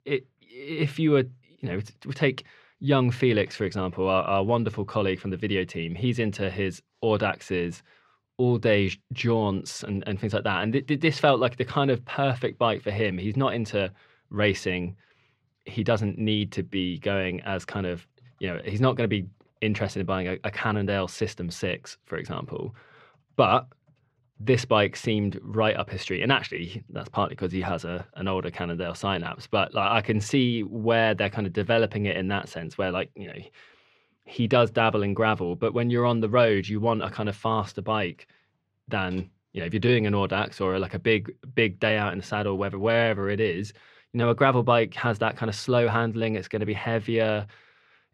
if you were, you know, would take. Young Felix, for example, our, our wonderful colleague from the video team, he's into his Audax's all day jaunts and, and things like that. And th- th- this felt like the kind of perfect bike for him. He's not into racing. He doesn't need to be going as kind of, you know, he's not going to be interested in buying a, a Cannondale System 6, for example. But this bike seemed right up his street and actually that's partly because he has a an older canada synapse but like, i can see where they're kind of developing it in that sense where like you know he does dabble in gravel but when you're on the road you want a kind of faster bike than you know if you're doing an audax or like a big big day out in the saddle wherever wherever it is you know a gravel bike has that kind of slow handling it's going to be heavier